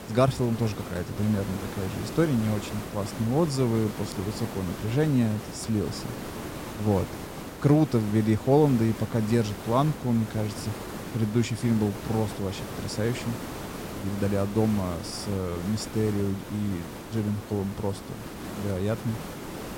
С гарфилом тоже какая-то примерно такая же история. Не очень классные отзывы. После высокого напряжения слился. Вот. Круто ввели Холланда и пока держит планку, мне кажется, в предыдущий фильм был просто вообще потрясающим и вдали от дома с мистерию и Джерем Холлом просто